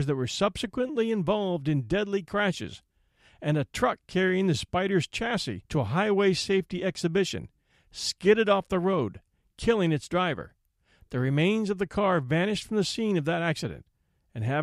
that were subsequently involved in deadly crashes. And a truck carrying the spider's chassis to a highway safety exhibition skidded off the road, killing its driver. The remains of the car vanished from the scene of that accident and